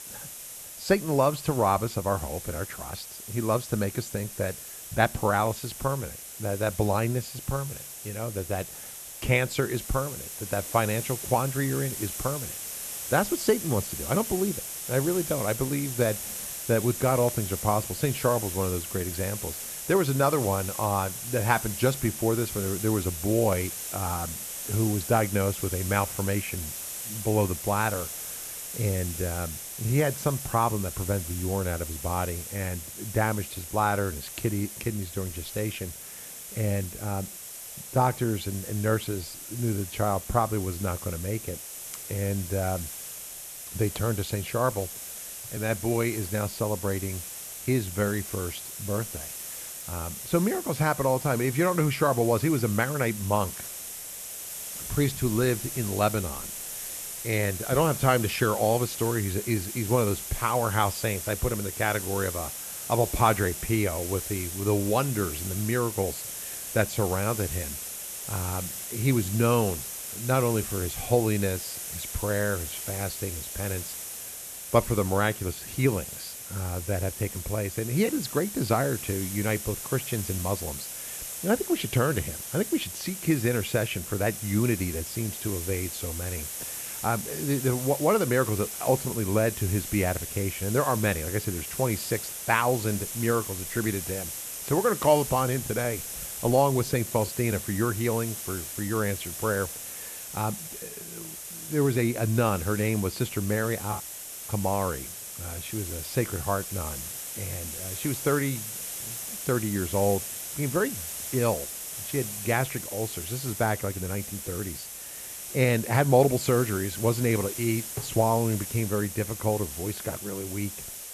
satan loves to rob us of our hope and our trust he loves to make us think that that paralysis is permanent that, that blindness is permanent you know that that cancer is permanent that that financial quandary you're in is permanent that's what satan wants to do i don't believe it i really don't i believe that that with God, all things are possible. St. Charbel is one of those great examples. There was another one uh, that happened just before this where there, there was a boy uh, who was diagnosed with a malformation below the bladder. And um, he had some problem that prevented the urine out of his body and damaged his bladder and his kiddie, kidneys during gestation. And um, doctors and, and nurses knew the child probably was not going to make it. And um, they turned to St. Charbel and that boy is now celebrating his very first birthday um, so miracles happen all the time if you don't know who sharbel was he was a maronite monk a priest who lived in lebanon and i don't have time to share all of his story he's, he's, he's one of those powerhouse saints i put him in the category of a of a padre pio with the, with the wonders and the miracles that surrounded him um, he was known not only for his holiness his prayer his fasting his penance but for the miraculous healings uh, that have taken place, and he had this great desire to unite both Christians and Muslims, and I think we should turn to him. I think we should seek his intercession for that unity that seems to evade so many. Um, the, the, what, one of the miracles that ultimately led to his beatification, and there are many. Like I said, there's twenty six thousand miracles attributed to him. So we're going to call upon him today, along with Saint Faustina, for your healing, for for your answered prayer. Uh, there was a, a nun. Her name was Sister Mary. Uh, Kamari uh, she was a sacred heart nun and uh, she was 30, 30 years old became very ill she had gastric ulcers this is back like in the 1930s and had multiple surgeries wasn't able to eat swallowing became very difficult her voice got really weak